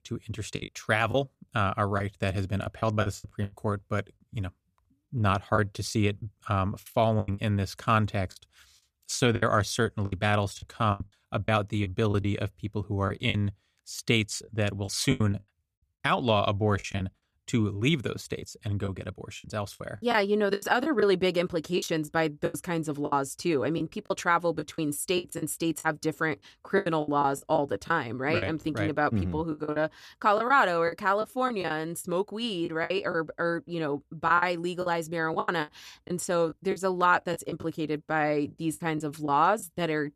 to interstate travel, uh, a right that has been upheld by the Supreme Court, but you know, not hard to see it um, falling in this context. So there are certainly battles to come about the ability of people who are in states that will soon outlaw abortion. To leave those states and go get abortions elsewhere. Yeah, you know, there's other really big implications by those kinds of laws too. I mean, people travel between states and states have different criminal laws all the time, right? right I'm thinking right. about people mm-hmm. who go to Colorado or California and smoke weed, right? Or, or you know, buy legalized marijuana. And so there's a lot that's implicated by these kinds of laws that are